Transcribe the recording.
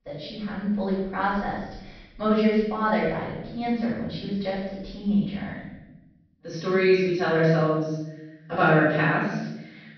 that she hadn't fully processed. Mosier's father died of cancer when she was just a teenager. The stories we tell ourselves about our past.